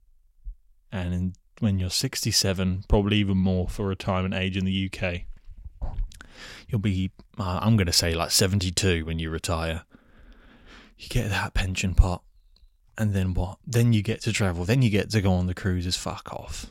And in, when you're 67, probably even more for retirement age in the UK, you'll be, uh, I'm going to say, like 72 when you retire. You get that pension pot. And then what? Then you get to travel. Then you get to go on the cruises. Fuck off.